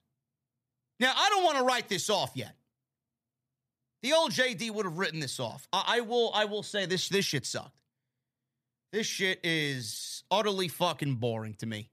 Now, I don't want to write this off yet the old jd would have written this off I, I, will, I will say this this shit sucked this shit is utterly fucking boring to me